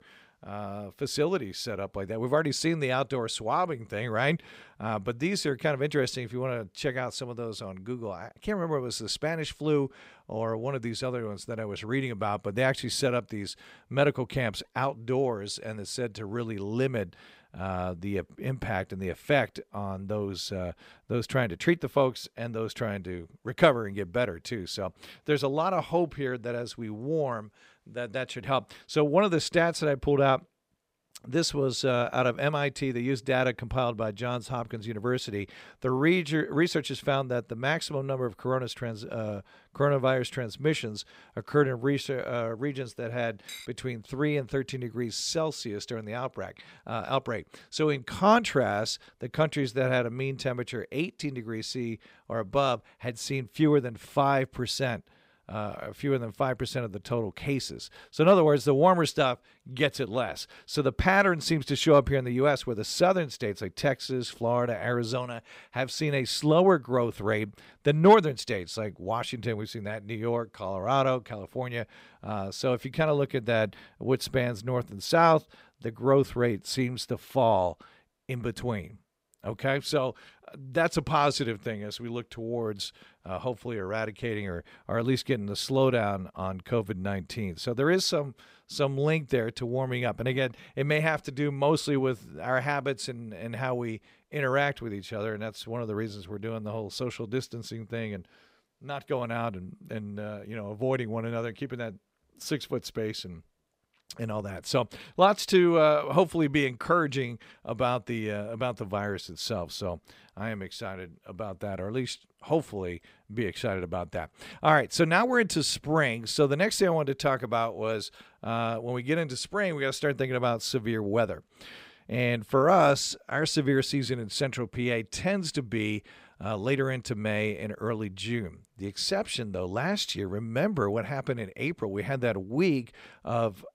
uh, Facilities set up like that. We've already seen the outdoor swabbing thing, right? Uh, but these are kind of interesting if you want to check out some of those on Google. I can't remember if it was the Spanish flu or one of these other ones that I was reading about, but they actually set up these medical camps outdoors and it's said to really limit. Uh, the impact and the effect on those uh, those trying to treat the folks and those trying to recover and get better too so there's a lot of hope here that as we warm that that should help so one of the stats that I pulled out, this was uh, out of MIT. They used data compiled by Johns Hopkins University. The reg- researchers found that the maximum number of coronavirus, trans- uh, coronavirus transmissions occurred in re- uh, regions that had between 3 and 13 degrees Celsius during the outbreak, uh, outbreak. So, in contrast, the countries that had a mean temperature 18 degrees C or above had seen fewer than 5%. Uh, fewer than 5% of the total cases. So, in other words, the warmer stuff gets it less. So, the pattern seems to show up here in the U.S., where the southern states like Texas, Florida, Arizona have seen a slower growth rate than northern states like Washington. We've seen that in New York, Colorado, California. Uh, so, if you kind of look at that, which spans north and south, the growth rate seems to fall in between. OK, so that's a positive thing as we look towards uh, hopefully eradicating or, or at least getting the slowdown on COVID-19. So there is some some link there to warming up. And again, it may have to do mostly with our habits and, and how we interact with each other. And that's one of the reasons we're doing the whole social distancing thing and not going out and, and uh, you know, avoiding one another, keeping that six foot space and. And all that, so lots to uh, hopefully be encouraging about the uh, about the virus itself. So I am excited about that, or at least hopefully be excited about that. All right, so now we're into spring. So the next thing I wanted to talk about was uh, when we get into spring, we got to start thinking about severe weather. And for us, our severe season in central PA tends to be uh, later into May and early June. The exception, though, last year, remember what happened in April? We had that week of